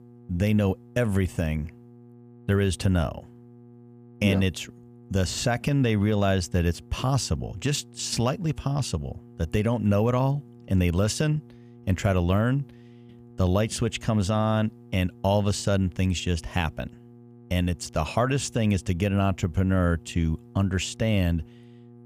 they know everything there is to know. And yeah. it's the second they realize that it's possible, just slightly possible, that they don't know it all and they listen and try to learn, the light switch comes on and all of a sudden things just happen. And it's the hardest thing is to get an entrepreneur to understand